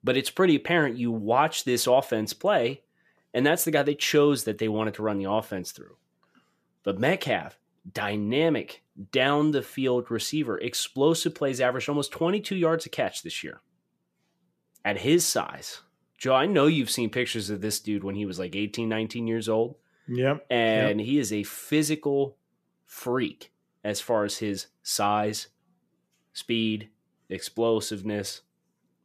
but it's pretty apparent. You watch this offense play, and that's the guy they chose that they wanted to run the offense through. But Metcalf, dynamic down the field receiver, explosive plays, averaged almost 22 yards a catch this year. At his size, Joe, I know you've seen pictures of this dude when he was like 18, 19 years old. Yep. And yep. he is a physical freak as far as his size, speed, explosiveness.